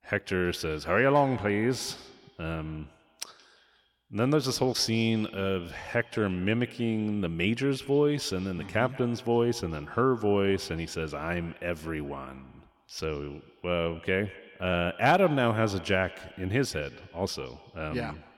Hector says, Hurry along, please. Um, and then there's this whole scene of Hector mimicking the major's voice, and then the mm-hmm. captain's voice, and then her voice. And he says, I'm everyone. So, well, okay. Uh, Adam now has a jack in his head, also. Um, yeah